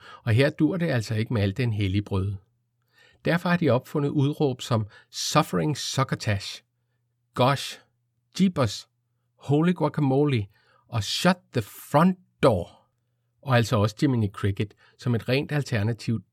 og her dur det altså ikke med alt den hellige brød. Derfor har de opfundet udråb som Suffering Succotash, Gosh, Jeepers, Holy Guacamole og Shut the Front Door, og altså også Jiminy Cricket som et rent alternativ